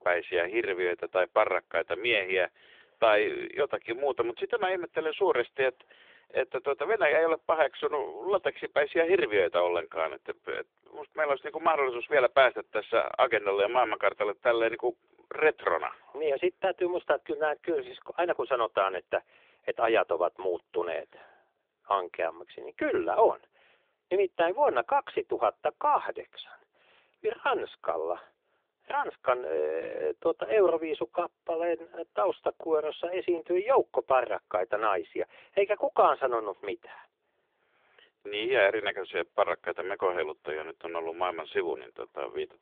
hirviöitä tai parrakkaita miehiä tai jotakin muuta, mutta sitä mä ihmettelen suuresti, että että tuota, Venäjä ei ole paheksunut lateksipäisiä hirviöitä ollenkaan. Että, että musta meillä olisi niinku mahdollisuus vielä päästä tässä agendalle ja maailmankartalle niinku retrona. Niin Ja sitten täytyy muistaa, että kyllä, kyllä siis aina kun sanotaan, että, että ajat ovat muuttuneet ankeammaksi, niin kyllä on. Nimittäin vuonna 2008 Ranskalla. Ranskan tuota, Euroviisukappaleen taustakuorossa esiintyi joukko parrakkaita naisia, eikä kukaan sanonut mitään. Niin, ja erinäköisiä parrakkaita mekoheluttajia nyt on ollut maailman sivu, niin tuota,